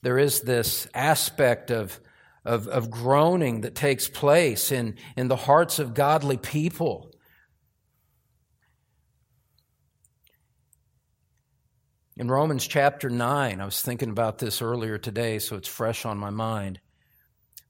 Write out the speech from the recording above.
there is this aspect of of, of groaning that takes place in in the hearts of godly people. In Romans chapter 9, I was thinking about this earlier today, so it's fresh on my mind.